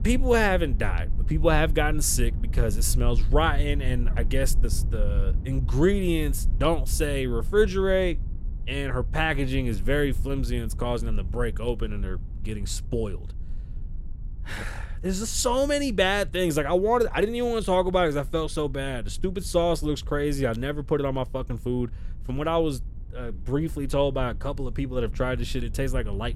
People haven't died, but people have gotten sick because it smells rotten. And I guess the, the ingredients don't say refrigerate. And her packaging is very flimsy and it's causing them to break open and they're getting spoiled. There's just so many bad things. Like, I wanted, I didn't even want to talk about it because I felt so bad. The stupid sauce looks crazy. I never put it on my fucking food. From what I was uh, briefly told by a couple of people that have tried this shit, it tastes like a